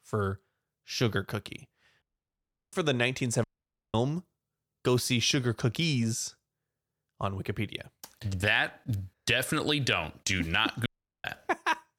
for Sugar Cookie. for the 1973 film, go see Sugar Cookies on Wikipedia. That definitely don't do not Google that.